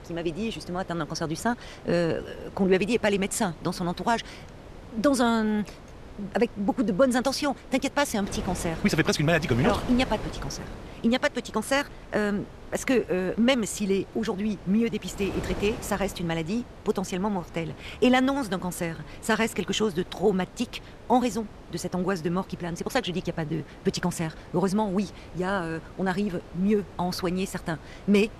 qui m'avait dit, justement, atteindre un cancer du sein, euh, qu'on lui avait dit, et pas les médecins dans son entourage, dans un, avec beaucoup de bonnes intentions, t'inquiète pas, c'est un petit cancer. Oui, ça fait presque une maladie comme une Alors, autre. Il n'y a pas de petit cancer. Il n'y a pas de petit cancer... Euh, parce que euh, même s'il est aujourd'hui mieux dépisté et traité, ça reste une maladie potentiellement mortelle. Et l'annonce d'un cancer, ça reste quelque chose de traumatique en raison de cette angoisse de mort qui plane. C'est pour ça que je dis qu'il n'y a pas de petit cancer. Heureusement, oui, il y a. Euh, on arrive mieux à en soigner certains, mais